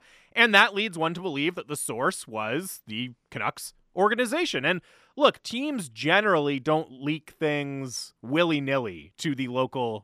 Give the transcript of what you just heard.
And that leads one to believe that the source was the Canucks organization. And look, teams generally don't leak things willy nilly to the local